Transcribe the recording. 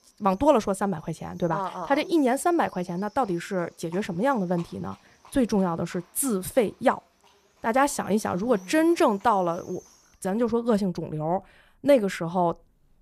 往多了说三百块钱，对吧？哦哦他这一年三百块钱那到底是解决什么样的问题呢？最重要的是自费药，大家想一想，如果真正到了我，咱就说恶性肿瘤，那个时候